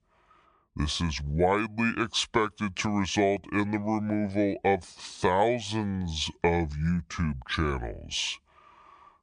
This is widely expected to result in the removal of thousands of YouTube channels.